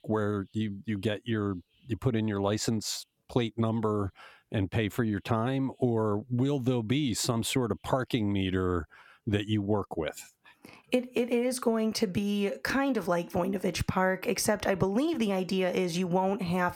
where you you, get your, you put in your license plate number and pay for your time? Or will there be some sort of parking meter that you work with? It, it is going to be kind of like Voinovich Park, except I believe the idea is you won't have